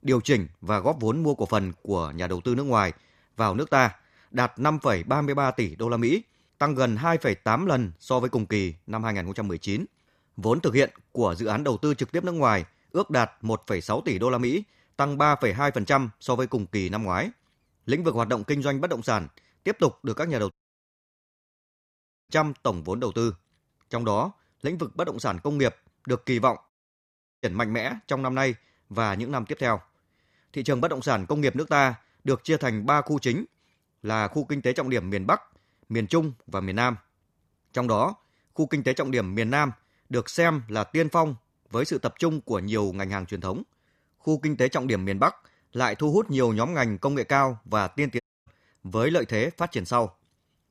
điều chỉnh và góp vốn mua cổ phần của nhà đầu tư nước ngoài vào nước ta đạt 5,33 tỷ đô la Mỹ, tăng gần 2,8 lần so với cùng kỳ năm 2019. Vốn thực hiện của dự án đầu tư trực tiếp nước ngoài ước đạt 1,6 tỷ đô la Mỹ, tăng 3,2% so với cùng kỳ năm ngoái. Lĩnh vực hoạt động kinh doanh bất động sản tiếp tục được các nhà đầu 10% tổng vốn đầu tư. Trong đó, lĩnh vực bất động sản công nghiệp được kỳ vọng triển mạnh mẽ trong năm nay và những năm tiếp theo thị trường bất động sản công nghiệp nước ta được chia thành 3 khu chính là khu kinh tế trọng điểm miền Bắc, miền Trung và miền Nam. Trong đó, khu kinh tế trọng điểm miền Nam được xem là tiên phong với sự tập trung của nhiều ngành hàng truyền thống. Khu kinh tế trọng điểm miền Bắc lại thu hút nhiều nhóm ngành công nghệ cao và tiên tiến với lợi thế phát triển sau.